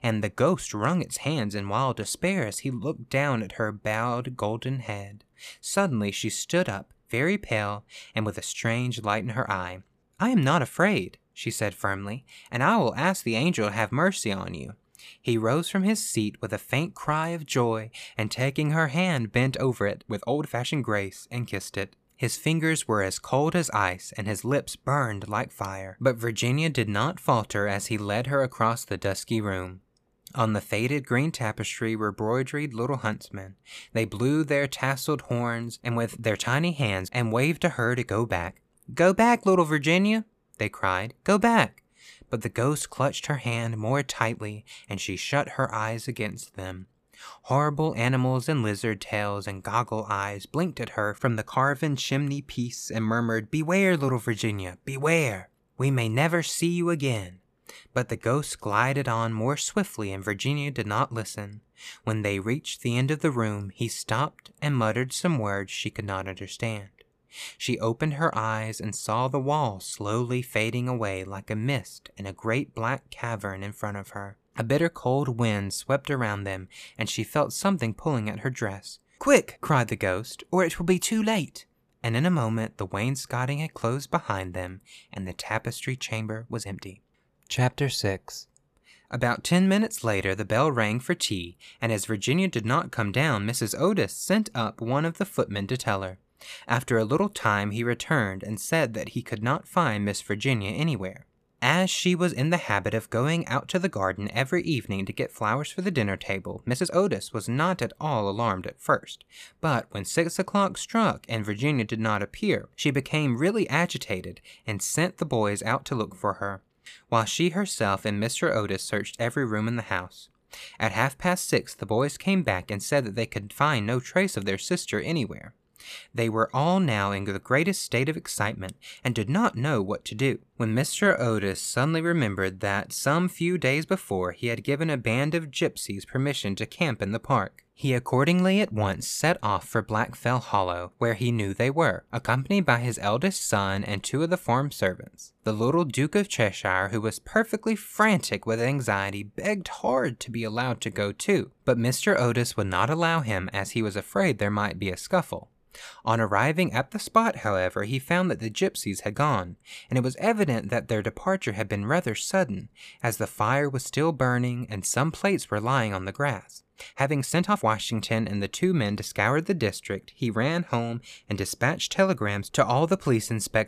and the ghost wrung its hands in wild despair as he looked down at her bowed golden head. Suddenly she stood up very pale and with a strange light in her eye. I am not afraid," she said firmly, "and I will ask the angel to have mercy on you." He rose from his seat with a faint cry of joy, and taking her hand, bent over it with old-fashioned grace and kissed it. His fingers were as cold as ice and his lips burned like fire, but Virginia did not falter as he led her across the dusky room. On the faded green tapestry were broidered little huntsmen. They blew their tasseled horns and with their tiny hands and waved to her to go back go back little virginia they cried go back but the ghost clutched her hand more tightly and she shut her eyes against them horrible animals and lizard tails and goggle eyes blinked at her from the carven chimney piece and murmured beware little virginia beware we may never see you again but the ghost glided on more swiftly and virginia did not listen when they reached the end of the room he stopped and muttered some words she could not understand she opened her eyes and saw the wall slowly fading away like a mist in a great black cavern in front of her a bitter cold wind swept around them and she felt something pulling at her dress quick cried the ghost or it will be too late. and in a moment the wainscoting had closed behind them and the tapestry chamber was empty chapter six about ten minutes later the bell rang for tea and as virginia did not come down missus otis sent up one of the footmen to tell her. After a little time he returned and said that he could not find miss Virginia anywhere as she was in the habit of going out to the garden every evening to get flowers for the dinner table missus otis was not at all alarmed at first but when six o'clock struck and Virginia did not appear she became really agitated and sent the boys out to look for her while she herself and mister otis searched every room in the house at half past six the boys came back and said that they could find no trace of their sister anywhere they were all now in the greatest state of excitement and did not know what to do when mister otis suddenly remembered that some few days before he had given a band of gipsies permission to camp in the park he accordingly at once set off for Blackfell Hollow where he knew they were accompanied by his eldest son and two of the farm servants the little duke of cheshire who was perfectly frantic with anxiety begged hard to be allowed to go too but mister otis would not allow him as he was afraid there might be a scuffle on arriving at the spot, however, he found that the gipsies had gone, and it was evident that their departure had been rather sudden, as the fire was still burning and some plates were lying on the grass. Having sent off Washington and the two men to scour the district, he ran home and dispatched telegrams to all the police